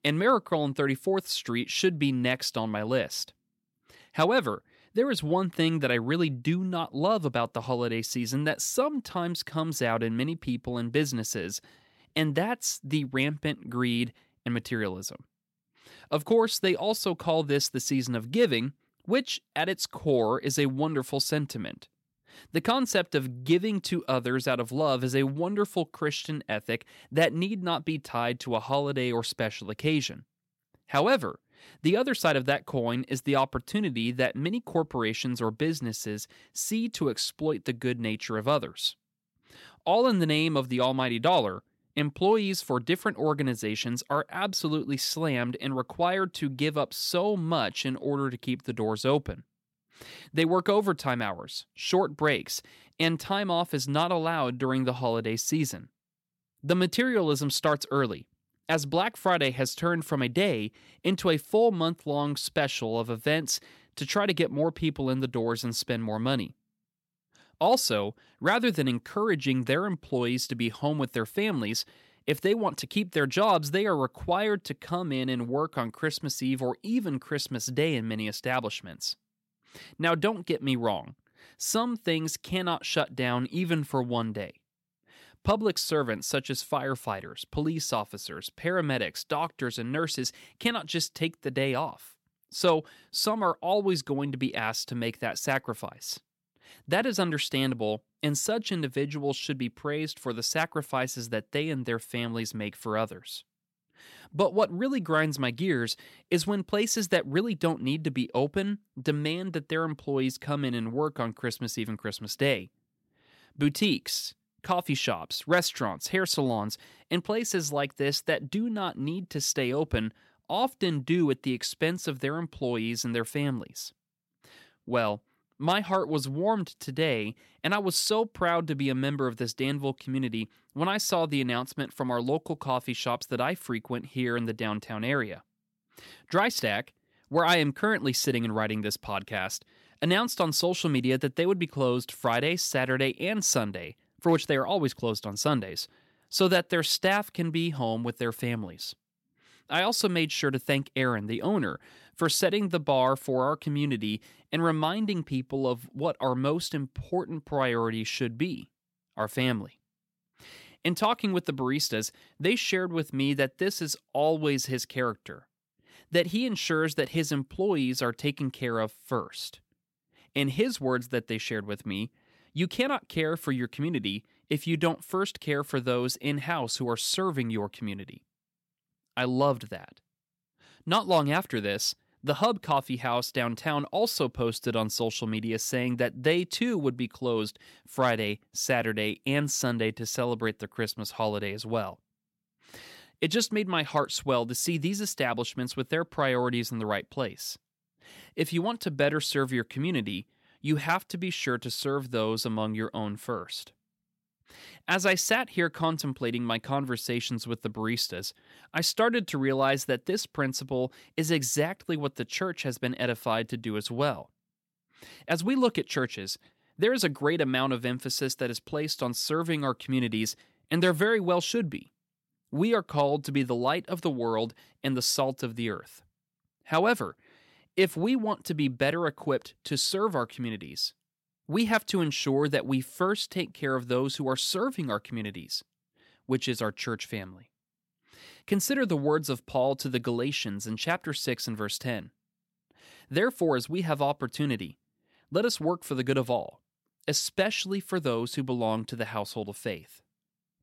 and Miracle on 34th Street should be next on my list. However, there is one thing that I really do not love about the holiday season that sometimes comes out in many people and businesses, and that's the rampant greed and materialism. Of course, they also call this the season of giving. Which at its core is a wonderful sentiment. The concept of giving to others out of love is a wonderful Christian ethic that need not be tied to a holiday or special occasion. However, the other side of that coin is the opportunity that many corporations or businesses see to exploit the good nature of others. All in the name of the Almighty Dollar. Employees for different organizations are absolutely slammed and required to give up so much in order to keep the doors open. They work overtime hours, short breaks, and time off is not allowed during the holiday season. The materialism starts early, as Black Friday has turned from a day into a full month long special of events to try to get more people in the doors and spend more money. Also, rather than encouraging their employees to be home with their families, if they want to keep their jobs, they are required to come in and work on Christmas Eve or even Christmas Day in many establishments. Now, don't get me wrong, some things cannot shut down even for one day. Public servants such as firefighters, police officers, paramedics, doctors, and nurses cannot just take the day off. So, some are always going to be asked to make that sacrifice. That is understandable, and such individuals should be praised for the sacrifices that they and their families make for others. But what really grinds my gears is when places that really don't need to be open demand that their employees come in and work on Christmas Eve and Christmas Day. Boutiques, coffee shops, restaurants, hair salons, and places like this that do not need to stay open often do at the expense of their employees and their families. Well, my heart was warmed today and I was so proud to be a member of this Danville community when I saw the announcement from our local coffee shops that I frequent here in the downtown area. Dry Stack, where I am currently sitting and writing this podcast, announced on social media that they would be closed Friday, Saturday, and Sunday, for which they are always closed on Sundays, so that their staff can be home with their families. I also made sure to thank Aaron, the owner, for setting the bar for our community and reminding people of what our most important priority should be: our family. In talking with the baristas, they shared with me that this is always his character, that he ensures that his employees are taken care of first. In his words that they shared with me, "You cannot care for your community if you don't first care for those in house who are serving your community." I loved that. Not long after this, the Hub Coffee House downtown also posted on social media saying that they too would be closed Friday, Saturday, and Sunday to celebrate the Christmas holiday as well. It just made my heart swell to see these establishments with their priorities in the right place. If you want to better serve your community, you have to be sure to serve those among your own first. As I sat here contemplating my conversations with the baristas, I started to realize that this principle is exactly what the church has been edified to do as well. As we look at churches, there is a great amount of emphasis that is placed on serving our communities, and there very well should be. We are called to be the light of the world and the salt of the earth. However, if we want to be better equipped to serve our communities, we have to ensure that we first take care of those who are serving our communities, which is our church family. Consider the words of Paul to the Galatians in chapter 6 and verse 10. Therefore, as we have opportunity, let us work for the good of all, especially for those who belong to the household of faith.